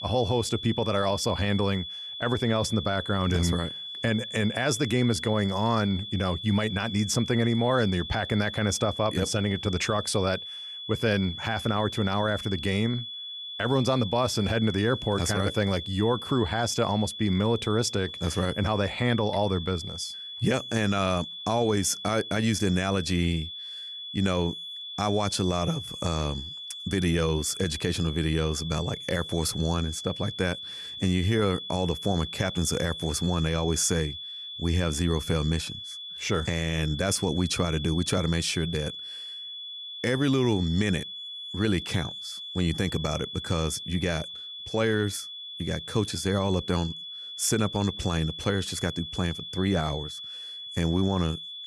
a whole host of people that are also handling everything else in the background that's and, right. and and as the game is going on you know you might not need something anymore and you're packing that kind of stuff up yep. and sending it to the truck so that Within half an hour to an hour after the game, everyone's on the bus and heading to the airport, that's kind right. of a thing. Like, your crew has to almost be militaristic and right. how they handle all their business. Yeah, and uh, always, I, I use the analogy, you know, I watch a lot of um, videos, educational videos about like Air Force One and stuff like that. And you hear all the former captains of Air Force One, they always say, We have zero fail missions. Sure. And that's what we try to do. We try to make sure that. Every little minute really counts when you think about it because you got players, you got coaches, they're all up there on sitting up on the plane. The players just got to be playing for three hours. And we want to